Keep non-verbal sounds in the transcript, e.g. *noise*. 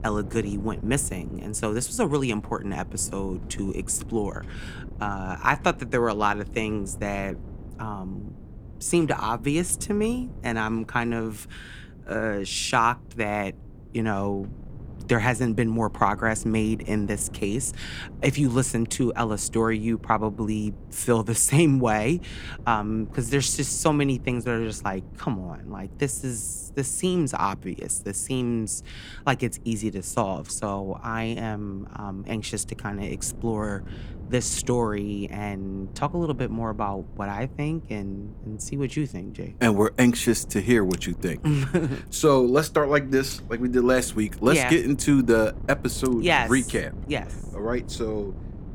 Ella Goody went missing. And so, this was a really important episode to explore. Uh, I thought that there were a lot of things that um, seemed obvious to me and I'm kind of uh, shocked that you know there hasn't been more progress made in this case. If you listen to Ella's story, you probably feel the same way because um, there's just so many things that are just like, come on, like this is this seems obvious. This seems like it's easy to solve. So I am um, anxious to kind of explore. This story and talk a little bit more about what I think and and see what you think, Jay. And we're anxious to hear what you think. *laughs* so let's start like this, like we did last week. Let's yeah. get into the episode yes. recap. Yes. All right. So